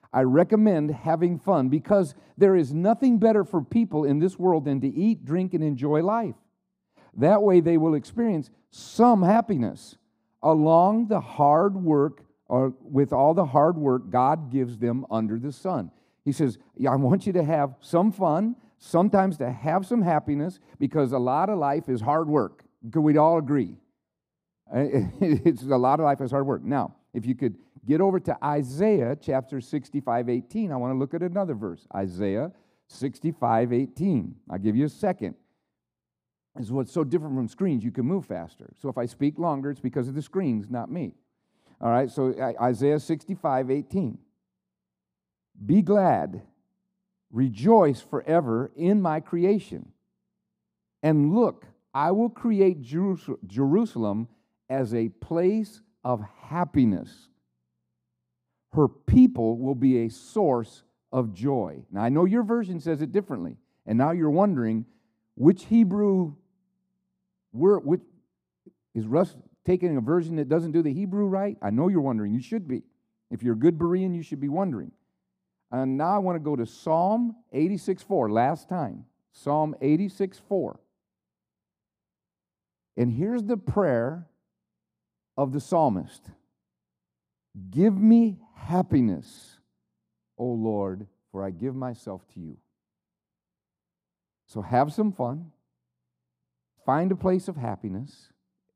I recommend having fun because there is nothing better for people in this world than to eat, drink, and enjoy life. That way they will experience some happiness along the hard work, or with all the hard work God gives them under the sun. He says, "I want you to have some fun sometimes to have some happiness because a lot of life is hard work. We'd all agree; it's a lot of life is hard work." Now, if you could get over to Isaiah chapter sixty-five, eighteen, I want to look at another verse. Isaiah sixty-five, eighteen. I will give you a second. This is what's so different from screens; you can move faster. So, if I speak longer, it's because of the screens, not me. All right. So, Isaiah sixty-five, eighteen. Be glad, rejoice forever in my creation. And look, I will create Jeru- Jerusalem as a place of happiness. Her people will be a source of joy. Now, I know your version says it differently. And now you're wondering which Hebrew which, is Russ taking a version that doesn't do the Hebrew right? I know you're wondering. You should be. If you're a good Berean, you should be wondering. And now I want to go to Psalm 86.4, last time. Psalm 86.4. And here's the prayer of the psalmist. Give me happiness, O Lord, for I give myself to you. So have some fun. Find a place of happiness.